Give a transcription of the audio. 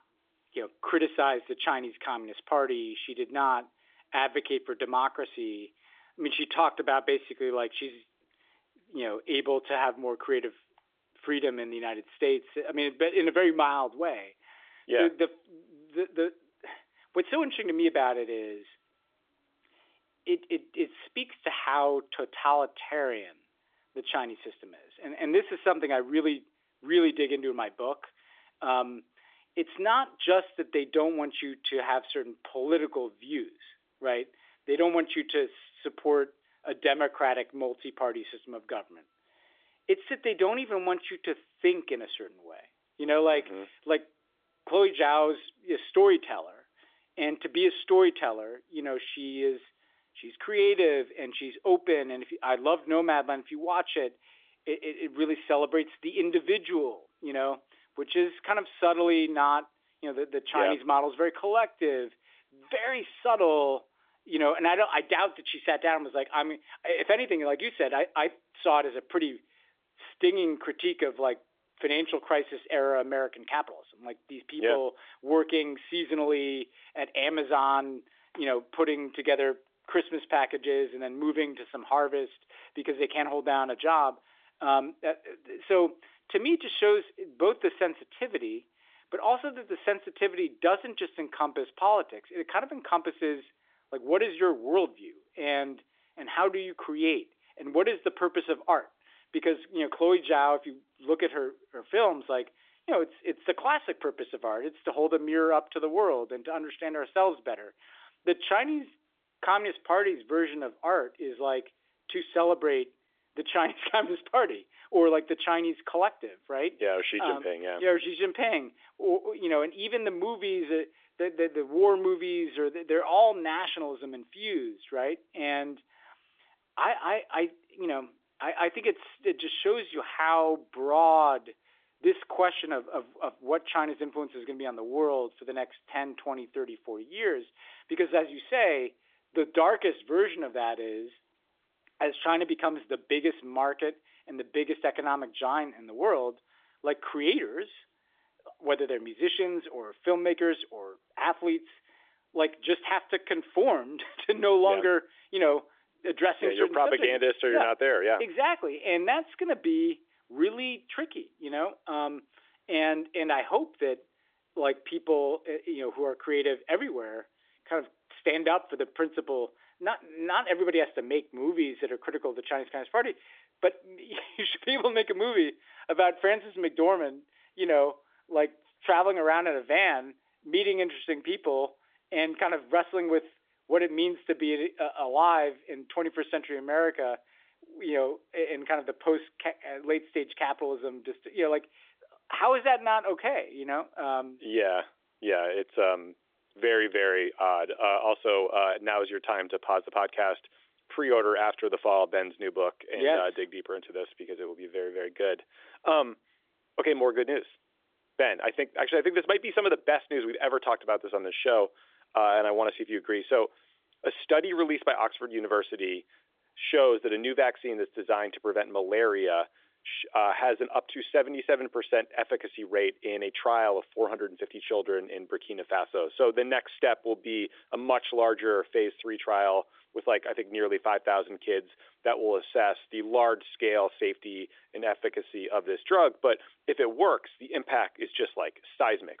you know, criticize the Chinese Communist Party. She did not advocate for democracy. I mean, she talked about basically like she's you know able to have more creative freedom in the united states i mean but in a very mild way yeah. So the, the the what's so interesting to me about it is it, it it speaks to how totalitarian the chinese system is and and this is something i really really dig into in my book um it's not just that they don't want you to have certain political views right they don't want you to support a democratic multi-party system of government. It's that they don't even want you to think in a certain way. You know, like mm-hmm. like Chloe Zhao's a storyteller, and to be a storyteller, you know, she is she's creative and she's open. And if you, I love Nomadland. If you watch it, it, it really celebrates the individual. You know, which is kind of subtly not you know the the Chinese yeah. model is very collective, very subtle you know and i don't i doubt that she sat down and was like i mean if anything like you said i, I saw it as a pretty stinging critique of like financial crisis era american capitalism like these people yeah. working seasonally at amazon you know putting together christmas packages and then moving to some harvest because they can't hold down a job Um. so to me it just shows both the sensitivity but also that the sensitivity doesn't just encompass politics it kind of encompasses like, what is your worldview and and how do you create? And what is the purpose of art? Because, you know, Chloe Zhao, if you look at her, her films, like, you know, it's it's the classic purpose of art. It's to hold a mirror up to the world and to understand ourselves better. The Chinese Communist Party's version of art is like to celebrate the Chinese Communist Party or like the Chinese collective, right? Yeah, or Xi Jinping, um, yeah. yeah or Xi Jinping, or, you know, and even the movies... Uh, the, the, the war movies or the, they're all nationalism infused right and I, I i you know i i think it's it just shows you how broad this question of, of of what china's influence is going to be on the world for the next 10 20 30 40 years because as you say the darkest version of that is as china becomes the biggest market and the biggest economic giant in the world like creators whether they're musicians or filmmakers or athletes, like just have to conform to no longer, yeah. you know, addressing yeah, certain You're your propagandist subjects. or you're yeah. not there. Yeah, exactly. And that's going to be really tricky, you know? Um, and, and I hope that like people, you know, who are creative everywhere kind of stand up for the principle. Not, not everybody has to make movies that are critical of the Chinese communist party, but you should be able to make a movie about Francis McDormand, you know, like traveling around in a van, meeting interesting people, and kind of wrestling with what it means to be a- alive in 21st century America, you know, in kind of the post late stage capitalism. Just, dist- you know, like, how is that not okay? You know? Um, yeah. Yeah. It's um, very, very odd. Uh, also, uh, now is your time to pause the podcast, pre order after the fall Ben's new book and yes. uh, dig deeper into this because it will be very, very good. Um, okay. More good news. Ben. I think, actually, I think this might be some of the best news we've ever talked about this on this show. Uh, and I want to see if you agree. So, a study released by Oxford University shows that a new vaccine that's designed to prevent malaria. Uh, has an up to 77% efficacy rate in a trial of 450 children in Burkina Faso. So the next step will be a much larger phase three trial with, like, I think nearly 5,000 kids that will assess the large scale safety and efficacy of this drug. But if it works, the impact is just like seismic,